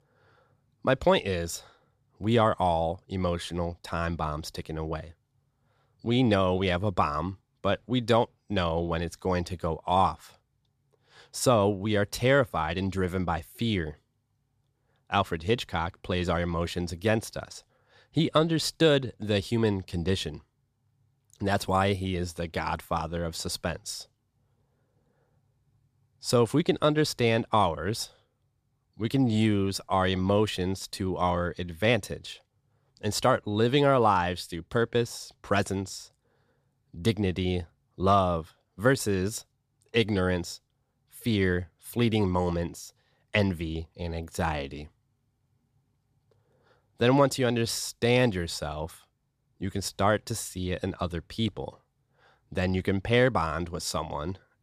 My point is, we are all emotional time bombs ticking away. We know we have a bomb, but we don't know when it's going to go off. So we are terrified and driven by fear. Alfred Hitchcock plays our emotions against us. He understood the human condition and that's why he is the godfather of suspense. So if we can understand ours, we can use our emotions to our advantage and start living our lives through purpose, presence, dignity, love versus ignorance, fear, fleeting moments, envy and anxiety. Then, once you understand yourself, you can start to see it in other people. Then you can pair bond with someone